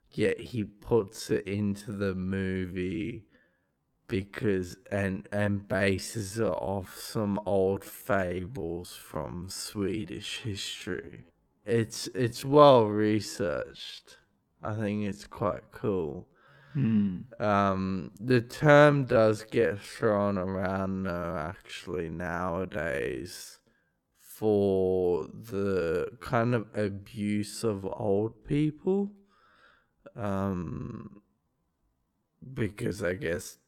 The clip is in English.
yet he puts it into the movie because and and bases it off some old fables from swedish history it's it's well researched i think it's quite cool hmm. um, the term does get thrown around though actually nowadays for the kind of abuse of old people um because i guess